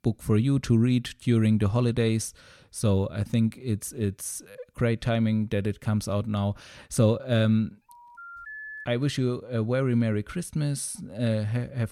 book for you to read during the holidays. So I think it's it's great timing that it comes out now. So um, I wish you a very merry Christmas, uh, ha-